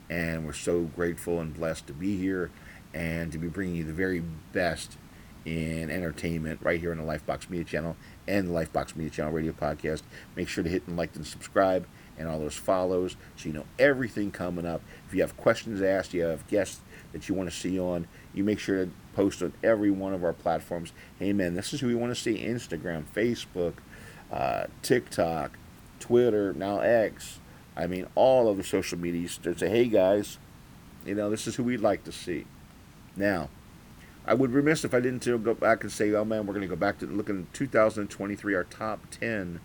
and we're so grateful and blessed to be here and to be bringing you the very best. In entertainment, right here on the LifeBox Media Channel and the LifeBox Media Channel Radio Podcast, make sure to hit and like and subscribe, and all those follows, so you know everything coming up. If you have questions asked, you have guests that you want to see on, you make sure to post on every one of our platforms. Hey, man, this is who we want to see: Instagram, Facebook, uh TikTok, Twitter, now X. I mean, all of the social media. You say, "Hey, guys, you know this is who we'd like to see." Now. I would be remiss if I didn't to go back and say, "Oh man, we're going to go back to looking at 2023, our top 10